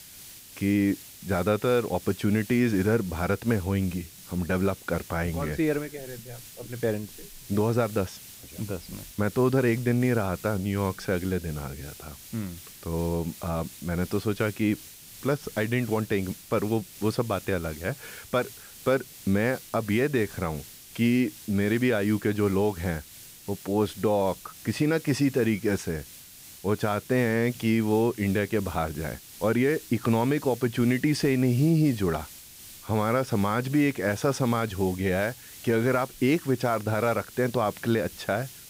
कि ज्यादातर ऑपरचुनिटीज इधर भारत में होएंगी हम डेवलप कर पाएंगे कौन से में कह रहे थे आप अपने पेरेंट्स से 2010 अच्छा 10 में मैं तो उधर एक दिन नहीं रहा था न्यूयॉर्क से अगले दिन आ गया था hmm. तो आ, मैंने तो सोचा कि प्लस आई डेंट टेक पर वो वो सब बातें अलग है पर पर मैं अब ये देख रहा हूँ कि मेरे भी आयु के जो लोग हैं वो डॉक किसी ना किसी तरीके से वो चाहते हैं कि वो इंडिया के बाहर जाएं और ये इकोनॉमिक अपॉर्चुनिटी से नहीं ही जुड़ा हमारा समाज भी एक ऐसा समाज हो गया है कि अगर आप एक विचारधारा रखते हैं तो आपके लिए अच्छा है